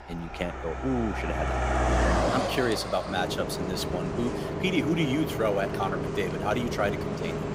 And you can't go, oh, should have had that one. I'm curious about matchups in this one. Who, PD, who do you throw at Connor McDavid? How do you try to contain him?